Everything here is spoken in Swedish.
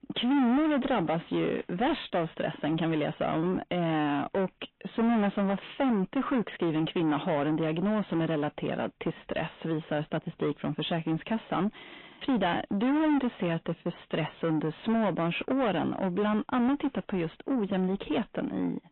Kvinnor drabbas ju värst av stressen kan vi läsa om. Eh, och så många som var femte sjukskriven kvinna har en diagnos som är relaterad till stress visar statistik från Försäkringskassan. Frida, du har intresserat dig för stress under småbarnsåren och bland annat tittat på just ojämlikheten i